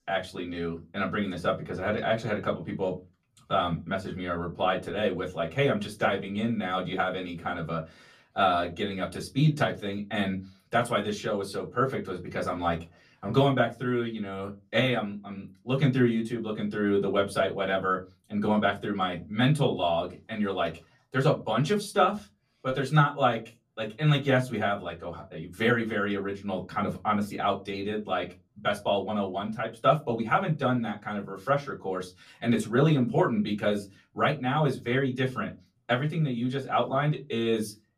actually new and i'm bringing this up because i had I actually had a couple of people um messaged me or reply today with like, hey, I'm just diving in now. Do you have any kind of a uh getting up to speed type thing? And that's why this show was so perfect was because I'm like, I'm going back through, you know, a, I'm I'm looking through YouTube, looking through the website, whatever, and going back through my mental log. And you're like, there's a bunch of stuff, but there's not like, like, and like, yes, we have like a, a very, very original kind of honestly outdated like. Best ball one hundred and one type stuff, but we haven't done that kind of refresher course, and it's really important because right now is very different. Everything that you just outlined is